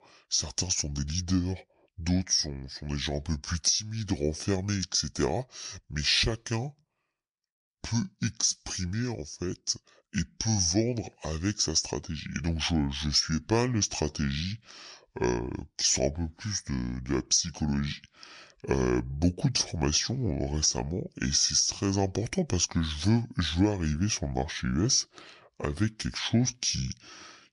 Certains sont des leaders, d'autres sont, sont des gens un peu plus timides, renfermés, etc. Mais chacun peut exprimer en fait et peut vendre avec sa stratégie. Et donc je, je suis pas le stratégie euh, qui sont un peu plus de, de la psychologie. Euh, beaucoup de formations euh, récemment et c'est très important parce que je veux, je veux arriver sur le marché US avec quelque chose qui